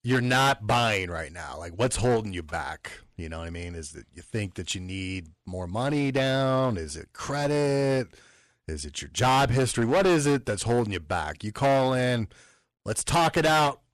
you're not buying right now. Like, what's holding you back? You know what I mean? Is that you think that you need more money down? Is it credit? Is it your job history? What is it that's holding you back? You call in, let's talk it out